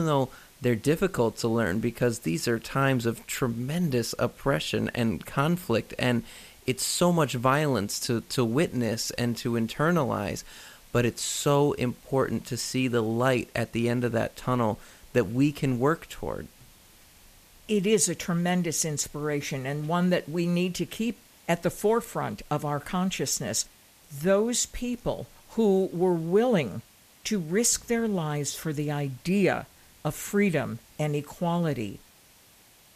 though they're difficult to learn because these are times of tremendous oppression and conflict and it's so much violence to, to witness and to internalize, but it's so important to see the light at the end of that tunnel that we can work toward. It is a tremendous inspiration and one that we need to keep at the forefront of our consciousness. Those people who were willing to risk their lives for the idea of freedom and equality.